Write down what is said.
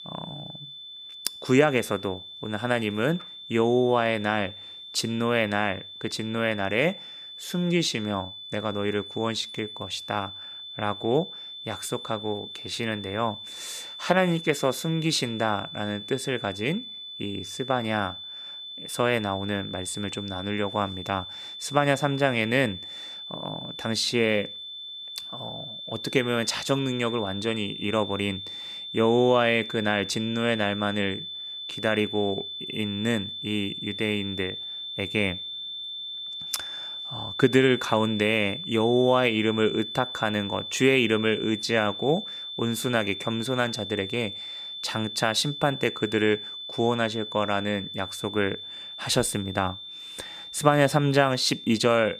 어, 구약에서도 오늘 하나님은 여호와의 날, 진노의 날, 그 진노의 날에 숨기시며 내가 너희를 구원시킬 것이다 라고 약속하고 계시는데요 하나님께서 숨기신다 라는 뜻을 가진 이 스바냐서에 나오는 말씀을 좀 나누려고 합니다. 스바냐 3장에는 어, 당시에 어, 어떻게 보면 자정 능력을 완전히 잃어버린 여호와의 그날 진노의 날만을 기다리고 있는 이 유대인들에게 어, 그들을 가운데 여호와의 이름을 의탁하는 것, 주의 이름을 의지하고 온순하게 겸손한 자들에게 장차 심판 때 그들을 구원하실 거라는 약속을 하셨습니다. 스바냐 3장 12절